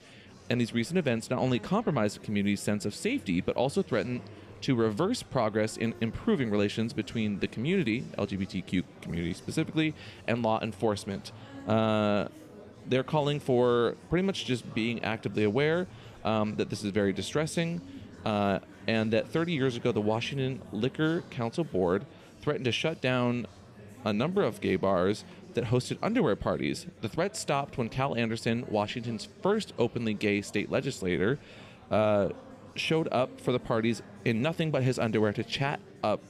and these recent events not only compromise the community's sense of safety but also threaten to reverse progress in improving relations between the community, the LGBTQ community specifically, and law enforcement. Uh, they're calling for pretty much just being actively aware um, that this is very distressing, uh, and that 30 years ago, the Washington Liquor Council Board threatened to shut down a number of gay bars that hosted underwear parties. The threat stopped when Cal Anderson, Washington's first openly gay state legislator, uh, showed up for the parties in nothing but his underwear to chat up